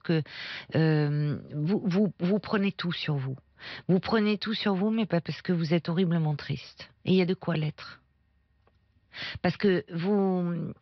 que euh, vous, vous, vous prenez tout sur vous. Vous prenez tout sur vous, mais pas parce que vous êtes horriblement triste. Et il y a de quoi l'être. Parce que vous,